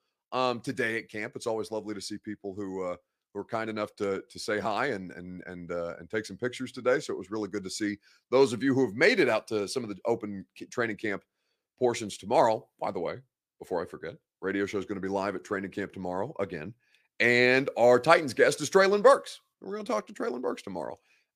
um, today at camp. It's always lovely to see people who, uh, who are kind enough to, to say hi and, and, and, uh, and take some pictures today. So it was really good to see those of you who have made it out to some of the open training camp portions tomorrow. By the way, before I forget, radio show is going to be live at training camp tomorrow again. And our Titans guest is Traylon Burks. We're going to talk to Traylon Burks tomorrow at